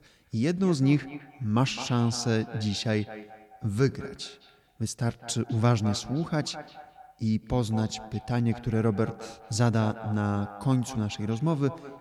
i jedną z nich masz szansę dzisiaj wygrać. Wystarczy uważnie słuchać i poznać pytanie, które Robert zada na końcu naszej rozmowy.